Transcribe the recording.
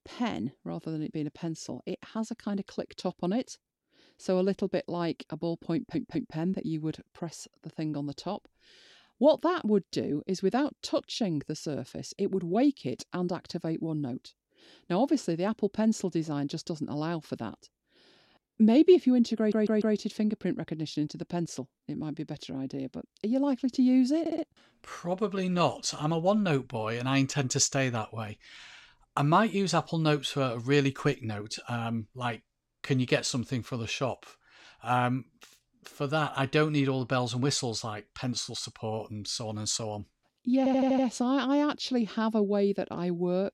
pen, rather than it being a pencil, it has a kind of click top on it. So, a little bit like a ballpoint pen that you would press the thing on the top. What that would do is, without touching the surface, it would wake it and activate OneNote. Now, obviously, the Apple Pencil design just doesn't allow for that. Maybe if you integrated fingerprint recognition into the pencil, it might be a better idea, but are you likely to use it? Probably not. I'm a OneNote boy and I intend to stay that way. I might use Apple Notes for a really quick note, um, like can you get something for the shop? Um, for that i don't need all the bells and whistles like pencil support and so on and so on yes i, I actually have a way that i